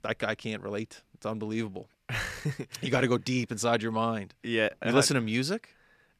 that guy can't relate it's unbelievable you got to go deep inside your mind yeah you and listen I, to music